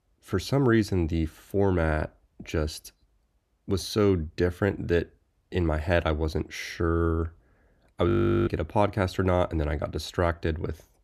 for some reason the format just was so different that in my head i wasn't sure i was make it a podcast or not and then i got distracted with